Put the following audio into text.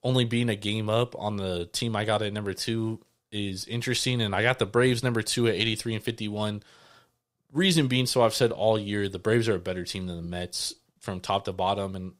only being a game up on the team I got at number two is interesting. And I got the Braves number two at eighty-three and fifty-one. Reason being, so I've said all year, the Braves are a better team than the Mets. From top to bottom, and,